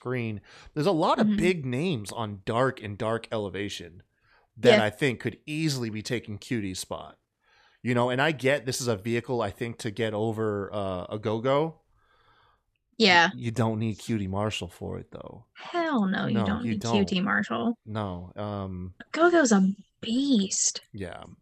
there's a lot mm-hmm. of big names on dark and dark elevation that yeah. i think could easily be taking cutie's spot you know and i get this is a vehicle i think to get over uh, a go-go yeah you don't need cutie marshall for it though hell no you no, don't you need cutie don't. marshall no um, a go-go's a beast yeah